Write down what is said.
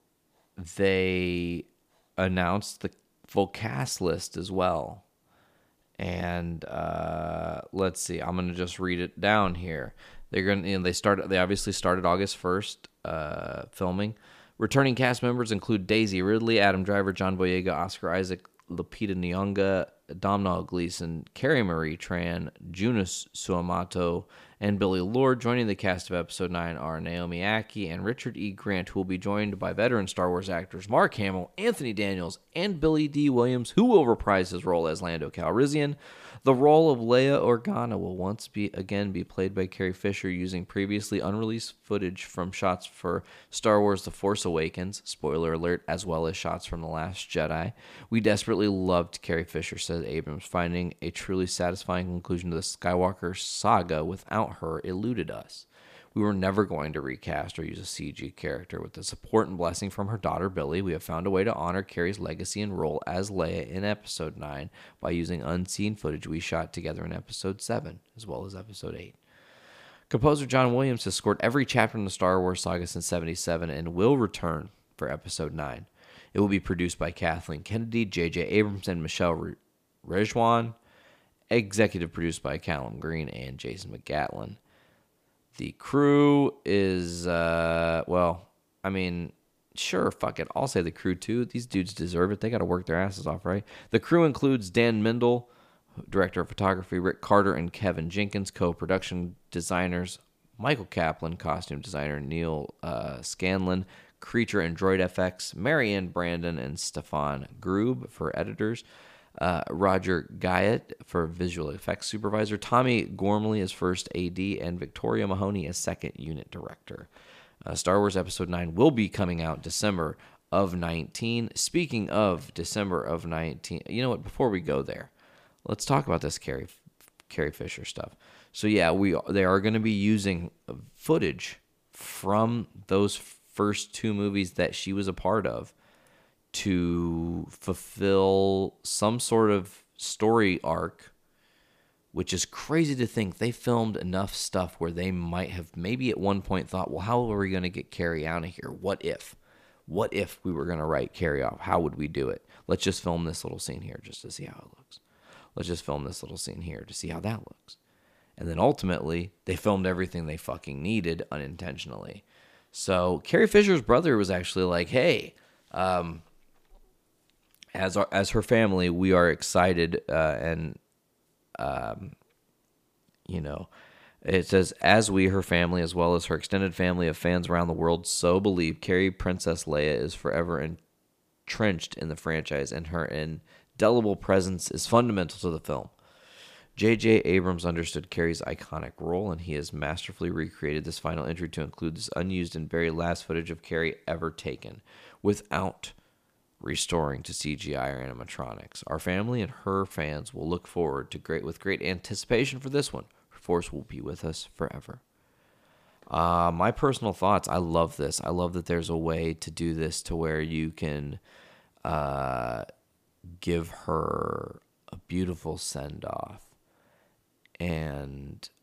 they announced the full cast list as well. And uh let's see, I'm gonna just read it down here. They're gonna, you know, they going. They They obviously started August first. Uh, filming returning cast members include Daisy Ridley, Adam Driver, John Boyega, Oscar Isaac, Lupita Nyonga, Domhnall Gleeson, Carrie Marie Tran, Junus Suamato, and Billy Lord. Joining the cast of episode nine are Naomi Aki and Richard E. Grant, who will be joined by veteran Star Wars actors Mark Hamill, Anthony Daniels, and Billy D. Williams, who will reprise his role as Lando Calrissian. The role of Leia Organa will once be again be played by Carrie Fisher using previously unreleased footage from shots for Star Wars The Force Awakens, spoiler alert, as well as shots from The Last Jedi. We desperately loved Carrie Fisher said Abrams finding a truly satisfying conclusion to the Skywalker saga without her eluded us. We were never going to recast or use a CG character. With the support and blessing from her daughter, Billy, we have found a way to honor Carrie's legacy and role as Leia in Episode Nine by using unseen footage we shot together in Episode Seven as well as Episode Eight. Composer John Williams has scored every chapter in the Star Wars saga since 77 and will return for Episode Nine. It will be produced by Kathleen Kennedy, J.J. Abrams, and Michelle Re- Rejwan, executive produced by Callum Green and Jason McGatlin. The crew is uh, well. I mean, sure. Fuck it. I'll say the crew too. These dudes deserve it. They got to work their asses off, right? The crew includes Dan Mendel, director of photography Rick Carter and Kevin Jenkins, co-production designers Michael Kaplan, costume designer Neil uh, Scanlon, creature and droid effects Marianne Brandon and Stefan Grube for editors. Uh, Roger Guyett for visual effects supervisor, Tommy Gormley as first AD, and Victoria Mahoney as second unit director. Uh, Star Wars Episode Nine will be coming out December of nineteen. Speaking of December of nineteen, you know what? Before we go there, let's talk about this Carrie, Carrie Fisher stuff. So yeah, we, they are going to be using footage from those first two movies that she was a part of. To fulfill some sort of story arc, which is crazy to think. They filmed enough stuff where they might have maybe at one point thought, well, how are we going to get Carrie out of here? What if? What if we were going to write Carry off? How would we do it? Let's just film this little scene here just to see how it looks. Let's just film this little scene here to see how that looks. And then ultimately, they filmed everything they fucking needed unintentionally. So Carrie Fisher's brother was actually like, hey, um, as, our, as her family, we are excited, uh, and um, you know, it says, as we, her family, as well as her extended family of fans around the world, so believe, Carrie Princess Leia is forever entrenched in the franchise, and her indelible presence is fundamental to the film. J.J. J. Abrams understood Carrie's iconic role, and he has masterfully recreated this final entry to include this unused and very last footage of Carrie ever taken. Without Restoring to CGI or animatronics. Our family and her fans will look forward to great with great anticipation for this one. Her force will be with us forever. Uh, my personal thoughts, I love this. I love that there's a way to do this to where you can uh give her a beautiful send off and